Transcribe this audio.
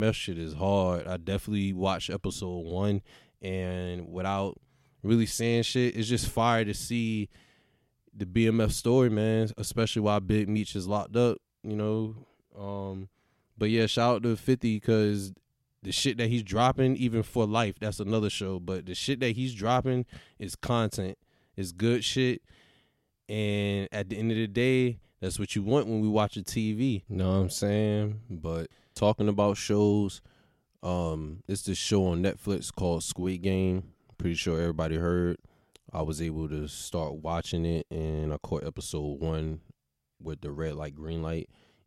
shit is hard. I definitely watched episode one, and without really saying shit, it's just fire to see the Bmf story, man. Especially why Big Meech is locked up. You know, um, but yeah, shout out to Fifty cause the shit that he's dropping, even for life, that's another show. But the shit that he's dropping is content, it's good shit, and at the end of the day, that's what you want when we watch the T V. No I'm saying, but talking about shows, um, it's this show on Netflix called Squid Game. Pretty sure everybody heard. I was able to start watching it and I caught episode one. With the red light, green light